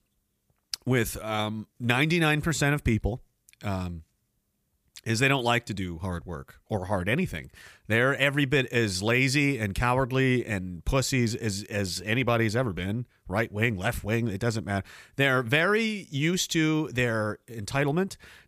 with um 99% of people um is they don't like to do hard work or hard anything. They're every bit as lazy and cowardly and pussies as, as anybody's ever been, right wing, left wing, it doesn't matter. They're very used to their entitlement,